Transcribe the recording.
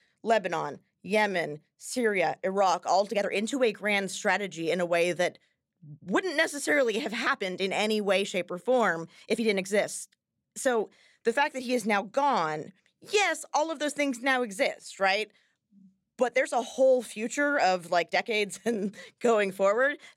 Lebanon Yemen Syria Iraq all together into a grand strategy in a way that wouldn't necessarily have happened in any way shape or form if he didn't exist so the fact that he is now gone, yes, all of those things now exist, right? But there's a whole future of like decades and going forward